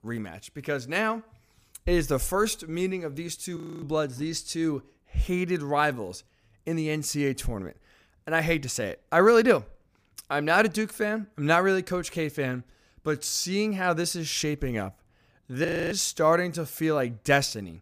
rematch because now it is the first meeting of these two blue bloods, these two hated rivals in the NCAA tournament. And I hate to say it, I really do. I'm not a Duke fan. I'm not really a Coach K fan. But seeing how this is shaping up, this is starting to feel like destiny.